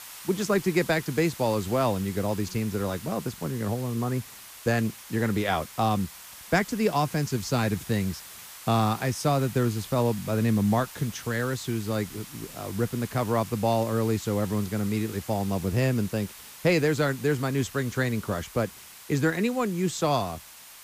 would just like to get back to baseball as well. And you get all these teams that are like, well, at this point you're going to hold on the money, then you're going to be out. Um, back to the offensive side of things, uh, I saw that there was this fellow by the name of Mark Contreras who's like uh, ripping the cover off the ball early, so everyone's going to immediately fall in love with him and think, hey, there's our there's my new spring training crush. But is there anyone you saw